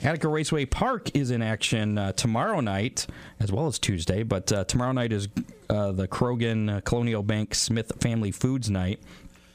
Attica Raceway Park is in action uh, tomorrow night as well as Tuesday. But uh, tomorrow night is uh, the Krogan uh, colonial bank smith family foods night